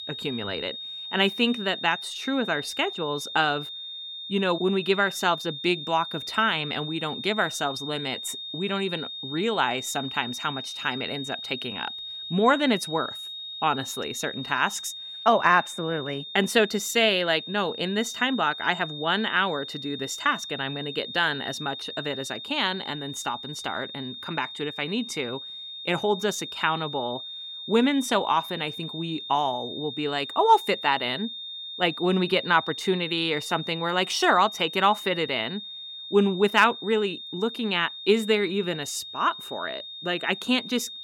accumulated. And I think that that's true with our schedules of. You know, when we give ourselves a big block of time and we don't give ourselves limits, we don't even realize sometimes how much time it ends up taking up. More than it's worth, honestly, certain tasks. Oh, absolutely. And so to say, like, no, in this time block, I have one hour to do this task and I'm going to get done as much of it as I can and then stop and start and come back to it if I need to, it holds us accountable. Women, so often, I think we all will be like, oh, I'll fit that in. Like when we get an opportunity or something, we're like, sure, I'll take it, I'll fit it in. When without really looking at, is there even a spot for it? Like I can't just